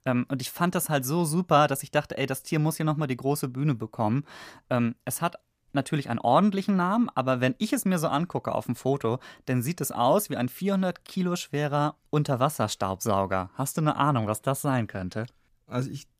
Und ich fand das halt so super, dass ich dachte, ey, das Tier muss hier nochmal die große Bühne bekommen. Es hat natürlich einen ordentlichen Namen, aber wenn ich es mir so angucke auf dem Foto, dann sieht es aus wie ein 400 Kilo schwerer Unterwasserstaubsauger. Hast du eine Ahnung, was das sein könnte? Also, ich